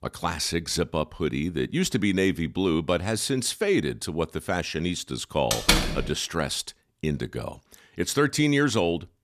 A classic zip up hoodie that used to be navy blue but has since faded to what the fashionistas call a distressed indigo. It's 13 years old,